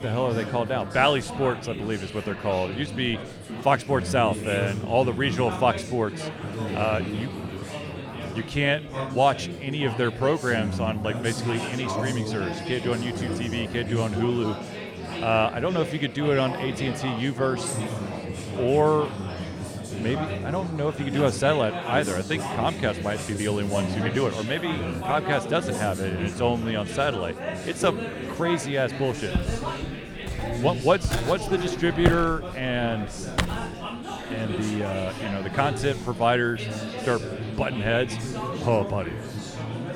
the hell are they called now? Bally Sports, I believe, is what they're called. It used to be Fox Sports South and all the regional Fox Sports. Uh, you you can't watch any of their programs on like basically any streaming service. You can't do it on YouTube TV. You can't do it on Hulu. Uh, I don't know if you could do it on AT and Verse. Or maybe I don't know if you could do it on satellite either. I think Comcast might be the only ones who could do it. Or maybe Comcast doesn't have it, and it's only on satellite. It's a crazy ass bullshit. What what's what's the distributor and and the uh, you know the content providers start button heads? Oh, buddy,